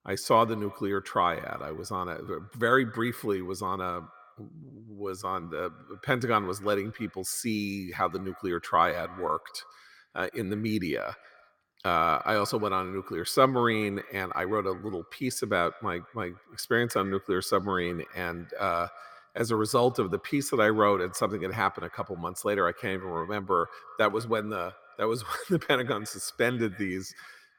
i saw the nuclear triad i was on a very briefly was on a was on the pentagon was letting people see how the nuclear triad worked uh, in the media uh, I also went on a nuclear submarine, and I wrote a little piece about my my experience on nuclear submarine. And uh, as a result of the piece that I wrote, and something that happened a couple months later, I can't even remember. That was when the that was when the Pentagon suspended these